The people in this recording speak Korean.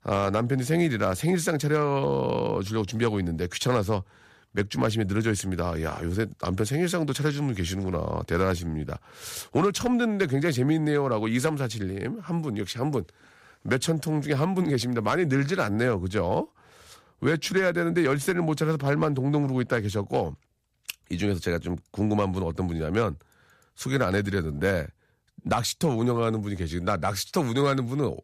아, 남편이 생일이라 생일상 차려주려고 준비하고 있는데 귀찮아서 맥주 마시면 늘어져 있습니다. 야, 요새 남편 생일상도 차려주는 분 계시는구나. 대단하십니다. 오늘 처음 듣는데 굉장히 재미있네요. 라고 2347님. 한 분, 역시 한 분. 몇천 통 중에 한분 계십니다. 많이 늘질 않네요. 그죠? 외출해야 되는데 열쇠를 못 찾아서 발만 동동구르고 있다 계셨고, 이 중에서 제가 좀 궁금한 분은 어떤 분이냐면, 소개를 안 해드렸는데, 낚시터 운영하는 분이 계시고는데나 낚시터 운영하는 분은